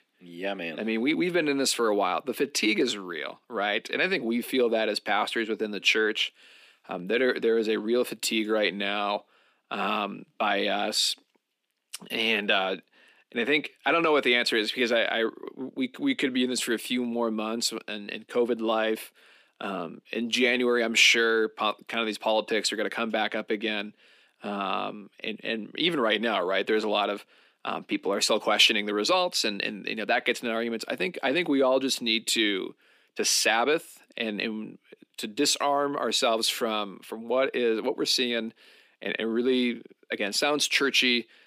yeah, man. I mean, we have been in this for a while. The fatigue is real, right? And I think we feel that as pastors within the church, um, that are, there is a real fatigue right now um, by us. And uh, and I think I don't know what the answer is because I, I we we could be in this for a few more months and in COVID life um, in January I'm sure po- kind of these politics are going to come back up again um, and and even right now right there's a lot of um, people are still questioning the results and, and you know that gets into arguments I think I think we all just need to to Sabbath and, and to disarm ourselves from from what is what we're seeing and, and really again sounds churchy.